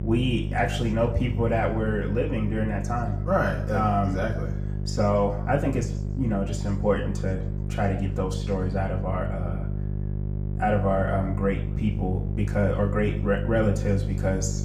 we actually know people that were living during that time right um, exactly so i think it's you know just important to try to get those stories out of our uh out of our um great people because or great re- relatives because